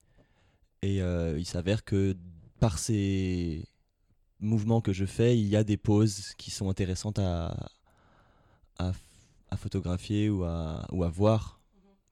Et euh, il s'avère que par ces mouvements que je fais, il y a des pauses qui sont intéressantes à faire à photographier ou à, ou à voir. Mmh.